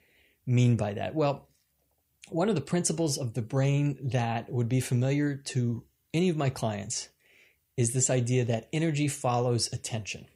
mean by that? Well, one of the principles of the brain that would be familiar to any of my clients is this idea that energy follows attention